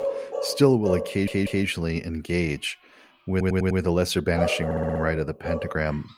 still will occasionally engage with a lesser banishing rite of the pentagram